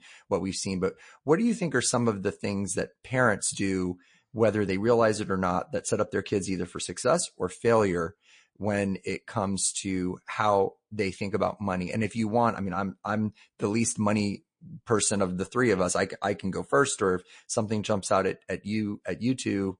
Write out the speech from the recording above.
what we've seen. But what do you think are some of the things that parents do, whether they realize it or not, that set up their kids either for success or failure when it comes to how they think about money? And if you want, I mean, I'm I'm the least money person of the three of us. I I can go first, or if something jumps out at at you at you two,